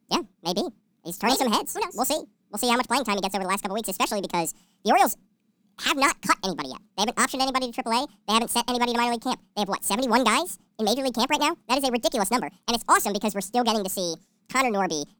Yeah, maybe. He's turning maybe. some heads. Who knows? We'll see. We'll see how much playing time he gets over the last couple of weeks, especially because the Orioles have not cut anybody yet. They haven't optioned anybody to AAA, they haven't sent anybody to minor league camp. They have what, 71 guys? In Major league camp right now, that is a ridiculous number. And it's awesome because we're still getting to see Connor Norby